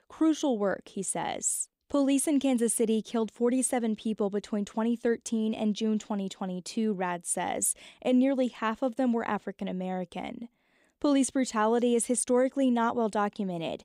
Crucial work, he says police in kansas city killed 47 people between 2013 and june 2022 rad says and nearly half of them were african american police brutality is historically not well documented